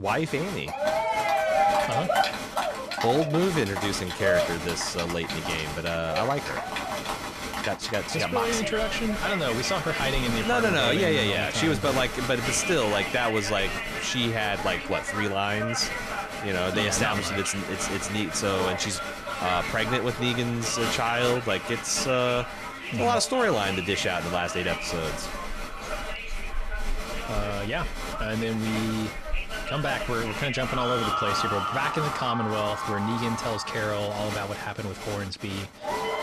wife, Annie. Uh-huh. Bold move introducing character this uh, late in the game, but uh, I like her she got rock's got, really introduction i don't know we saw her hiding in the apartment no no no yeah yeah yeah time, she was but, but like but but still like that was like she had like what three lines you know they yeah, established that it's, it's it's neat so and she's uh, pregnant with negan's uh, child like it's, uh, it's mm-hmm. a lot of storyline to dish out in the last eight episodes uh, yeah and then we come back we're, we're kind of jumping all over the place here but we're back in the commonwealth where negan tells carol all about what happened with hornsby